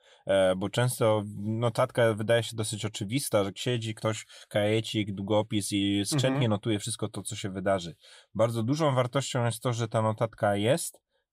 bo często notatka wydaje się dosyć oczywista, że siedzi ktoś, kajecik, długopis i skrętnie mhm. notuje wszystko to, co się wydarzy. Bardzo dużą wartością jest to, że ta notatka jest